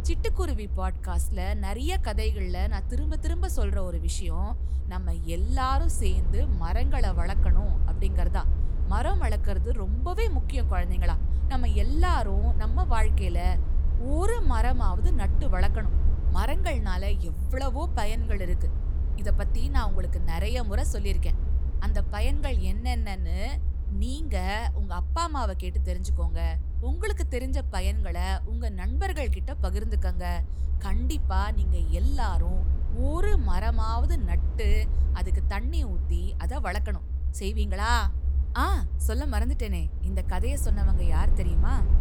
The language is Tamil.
சிட்டுக்குருவி பாட்காஸ்டில் நிறைய கதைகளில் நான் திரும்ப திரும்ப சொல்கிற ஒரு விஷயம் நம்ம எல்லாரும் சேர்ந்து மரங்களை வளர்க்கணும் அப்படிங்கறதா மரம் வளர்க்குறது ரொம்பவே முக்கியம் குழந்தைங்களா நம்ம எல்லாரும் நம்ம வாழ்க்கையில் ஒரு மரமாவது நட்டு வளர்க்கணும் மரங்கள்னால எவ்வளவோ பயன்கள் இருக்குது இதை பற்றி நான் உங்களுக்கு நிறைய முறை சொல்லியிருக்கேன் அந்த பயன்கள் என்னென்னு நீங்கள் உங்கள் அப்பா அம்மாவை கேட்டு தெரிஞ்சுக்கோங்க உங்களுக்கு தெரிஞ்ச பயன்களை உங்க நண்பர்கள் கிட்ட பகிர்ந்துக்கங்க கண்டிப்பா நீங்க எல்லாரும் ஒரு மரமாவது நட்டு அதுக்கு தண்ணி ஊற்றி அதை வளர்க்கணும் செய்வீங்களா ஆ சொல்ல மறந்துட்டேனே இந்த கதையை சொன்னவங்க யார் தெரியுமா